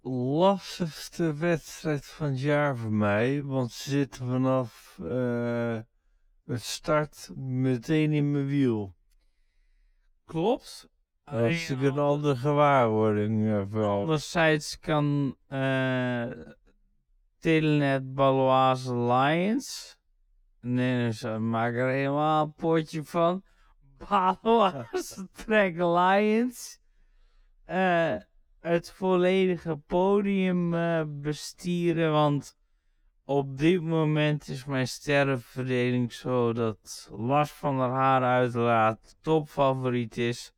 lastigste wedstrijd van het jaar voor mij, want ze zitten vanaf uh, het start meteen in mijn wiel. Klopt. Dat ja, is natuurlijk een andere gewaarwording vooral. Anderzijds kan uh, Telenet-Baloise-Lions... Nee, dan dus maak er helemaal een potje van. Baloise-Trek-Lions uh, het volledige podium uh, bestieren. Want op dit moment is mijn sterrenverdeling zo... dat Lars van der Haar uiteraard topfavoriet is.